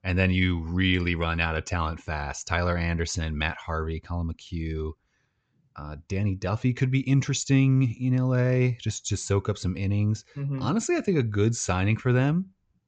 And then you really run out of talent fast Tyler Anderson, Matt Harvey, Colin McHugh. Uh, danny duffy could be interesting in la just to soak up some innings mm-hmm. honestly i think a good signing for them